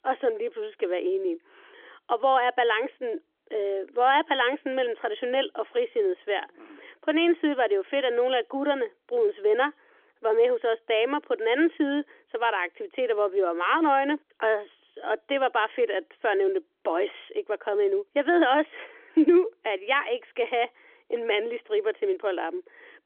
og som lige pludselig skal være enige. Og hvor er balancen, øh, hvor er balancen mellem traditionel og frisindede svær? Mm. På den ene side var det jo fedt, at nogle af gutterne, brudens venner, var med hos os damer på den anden side, så var der aktiviteter, hvor vi var meget nøgne. Og, og det var bare fedt, at før boys ikke var kommet endnu. Jeg ved også nu, at jeg ikke skal have en mandlig striber til min pålappen.